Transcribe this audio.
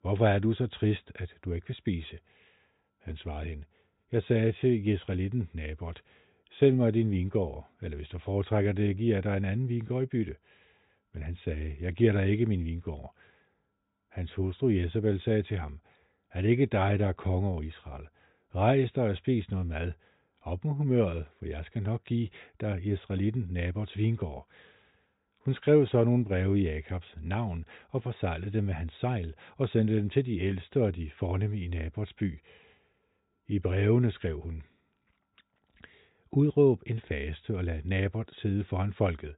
Hvorfor er du så trist, at du ikke vil spise? Han svarede hende, jeg sagde til Israelitten Nabot, send mig din vingård, eller hvis du foretrækker det, giver der dig en anden vingård i bytte. Men han sagde, jeg giver dig ikke min vingård. Hans hustru Jezebel sagde til ham, er det ikke dig, der er konge over Israel? Rejs dig og spis noget mad. Op med humøret, for jeg skal nok give dig Israelitten Nabots vingård. Hun skrev så nogle breve i Jakobs navn og forsejlede dem med hans sejl og sendte dem til de ældste og de fornemme i Nabots by. I brevene skrev hun, Udråb en faste og lad Nabot sidde foran folket.